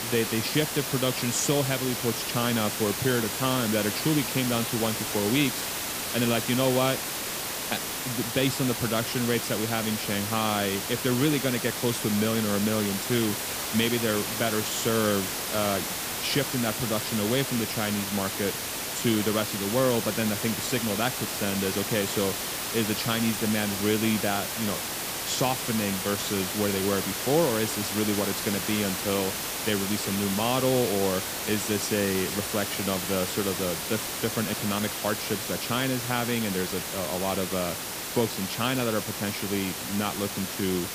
they, they shifted production so heavily towards china for a period of time that it truly came down to one to four weeks and they're like you know what Based on the production rates that we have in Shanghai, if they're really going to get close to a million or a million too, maybe they're better served uh, shifting that production away from the Chinese market to the rest of the world. But then I think the signal that could send is okay, so is the Chinese demand really that, you know? softening versus where they were before or is this really what it's going to be until they release a new model or is this a reflection of the sort of the dif- different economic hardships that china is having and there's a, a lot of uh, folks in china that are potentially not looking to